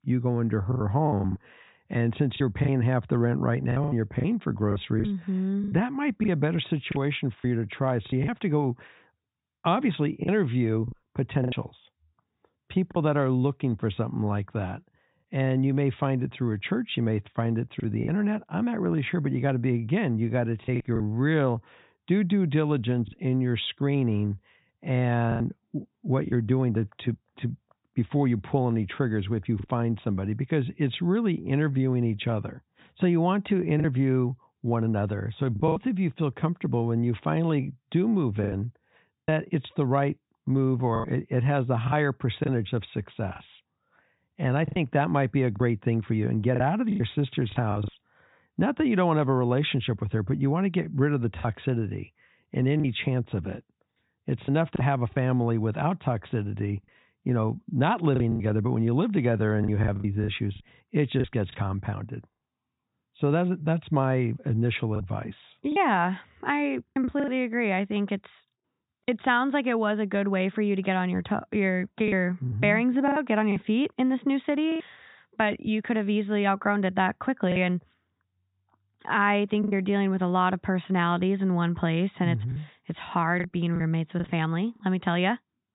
you go into her home and since you're paying half the rent right now and you're paying for groceries, mm-hmm. that might be a better situation for you to try. So you have to go, obviously, interview potentials, people that are looking for something like that. And you may find it through a church. You may find it through the internet. I'm not really sure. But you got to be again. You got to take your real, do due diligence in your screening and what you're doing to. to before you pull any triggers with you find somebody because it's really interviewing each other. So you want to interview one another. So both of you feel comfortable when you finally do move in that it's the right move or it has the higher percentage of success. And I think that might be a great thing for you and get out of your sister's house. Not that you don't want to have a relationship with her, but you want to get rid of the toxicity and any chance of it. It's enough to have a family without toxicity you know not living together but when you live together and you have these issues it just gets compounded so that's that's my initial advice yeah i completely agree i think it's it sounds like it was a good way for you to get on your to, your, get your mm-hmm. bearings about get on your feet in this new city but you could have easily outgrown it that quickly and i think you're dealing with a lot of personalities in one place and mm-hmm. it's it's hard being roommates with family let me tell you